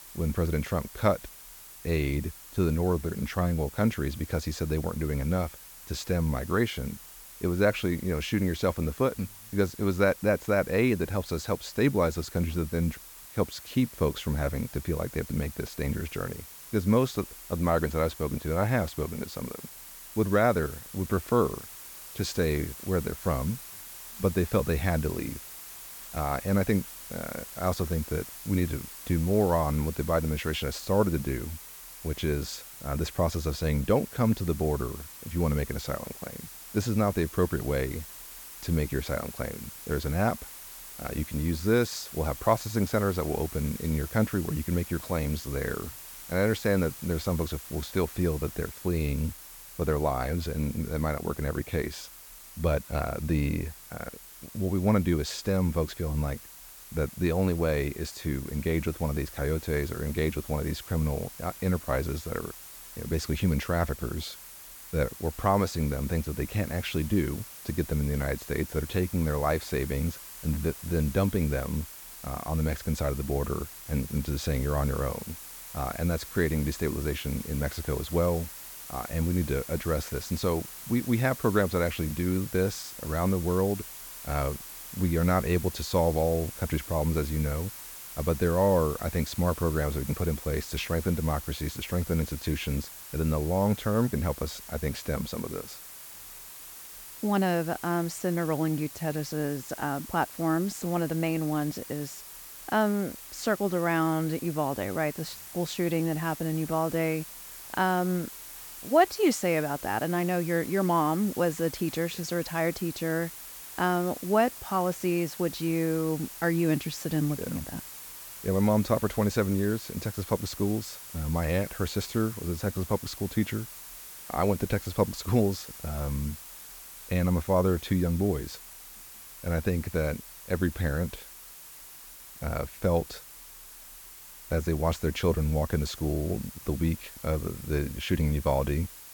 when president trump cut aid to the northern triangle countries because he said they weren't doing enough to stem migration, it was actually, you know, shooting yourself in the foot because it was that—that's that aid that helps us help stabilize those countries that then helps keep folks from having to feel like they have to make this dangerous journey. Because most of the migrants that I've spoken to, and I have spoken to some of them, would rather would prefer to stay where they're from, but they felt they had to leave. Uh, and I think uh, I also think that we need to do more on what the Biden administration has started to do, which is uh, this process of saying, "Don't come to the border if you want to make an asylum claim." This is not the appropriate way to make your asylum claim. There's an app uh, you can use. This we'll have processing centers that will open in your country where you can make your claims there. And I understand that there's some folks who will still feel that they're fleeing for their lives, and that might not work in every case. But uh, the uh, what we want to do is stem folks feeling like that the only way is to engage with one of these coyotes or engage with one of these criminal enterprises that are you know, basically human traffickers. That we're promising them things that they can't actually do to get them in the United States that are taking their life savings and th- then dumping them uh, on the Mexican side of the border and, and just saying you're on your own. Uh, and that's creating destabilization in Mexico as well. Uh, and we need to address this. And so we, we have programs that actually do this around the world. Uh, we are not able to solve all countries' problems, as you know. Uh, but there are, I think, smart programs that we can put in place to strengthen democracies, to strengthen institutions, that in the long term can help us, I think, stem some of this. One of cinder um, Rollin uh platforms, one of the main ones, is um, circled around Uvalde, right—the school shooting that happened in Uvalde. Um, what do you say about that? And I know your your mom was a teacher, she's a retired teacher. Um, what policies would you? Are you interested in looking yeah. at that? Yeah, my mom taught for 27 years in Texas public schools. Uh, my aunt, her sister, was a Texas public school teacher. I went to Texas public schools, um, and I'm a father of two young boys. And I think that every parent uh, felt, as they watched their children walk into school the week of the shooting in Uvalde, uh,